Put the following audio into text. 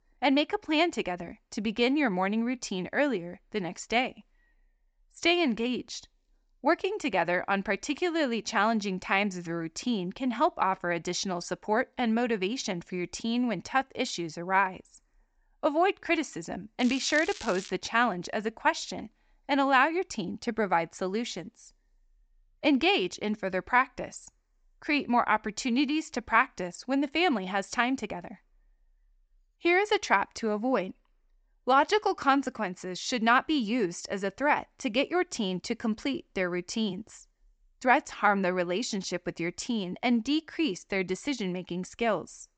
and make a plan together to begin your morning routine earlier the next day. Stay engaged. Working together on particularly challenging times of the routine can help offer additional support and motivation for your teen when tough issues arise. Avoid criticism and be sure to pose the challenge as a question and allow your teen to provide solutions. Engage in further practice. Create more opportunities to practice when the family has time together. Here is a trap to avoid. Logical consequences should not be used as a threat to get your teen to complete their routines. Threats harm the relationship with your teen and decrease their decision making skills.